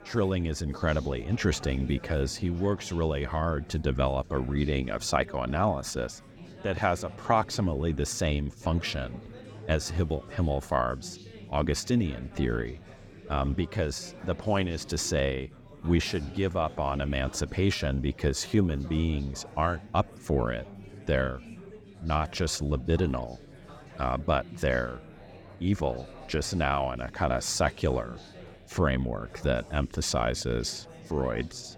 Trilling is incredibly interesting because he works really hard to develop a reading of psychoanalysis that has approximately the same function as Himmelfarb's Augustinian theory. Um, because the point is to say we should give up on emancipation because human beings aren't up for it. They're not just libidinal, uh, but they're. Evil just now in a kind of secular framework that emphasizes Freud's